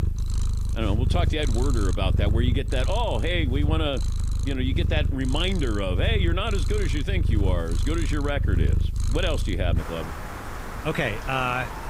know. We'll talk to Ed Werder about that where you get that, oh, hey, we want to. You know, you get that reminder of, hey, you're not as good as you think you are, as good as your record is. What else do you have, McLovin? Okay. Uh,